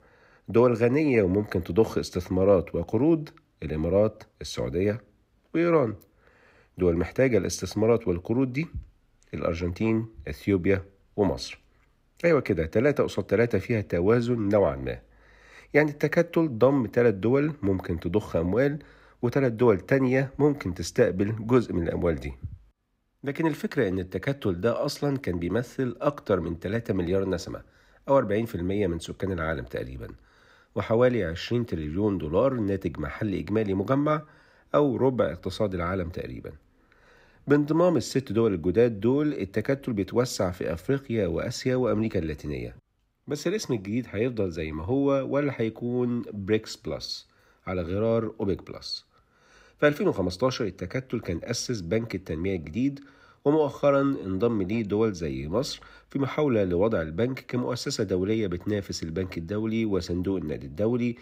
دول غنية وممكن تضخ استثمارات وقروض الإمارات السعودية وإيران دول محتاجة الاستثمارات والقروض دي الأرجنتين، إثيوبيا، ومصر. أيوة كده، تلاتة قصاد تلاتة فيها توازن نوعاً ما، يعني التكتل ضم تلات دول ممكن تضخ أموال، وتلات دول تانية ممكن تستقبل جزء من الأموال دي. لكن الفكرة إن التكتل ده أصلاً كان بيمثل أكتر من تلاتة مليار نسمة، أو أربعين في المية من سكان العالم تقريباً، وحوالي عشرين تريليون دولار ناتج محلي إجمالي مجمع، أو ربع اقتصاد العالم تقريباً. بانضمام الست دول الجداد دول التكتل بيتوسع في افريقيا واسيا وامريكا اللاتينيه بس الاسم الجديد هيفضل زي ما هو ولا هيكون بريكس بلس على غرار اوبيك بلس في 2015 التكتل كان اسس بنك التنميه الجديد ومؤخرا انضم ليه دول زي مصر في محاولة لوضع البنك كمؤسسة دولية بتنافس البنك الدولي وصندوق النادي الدولي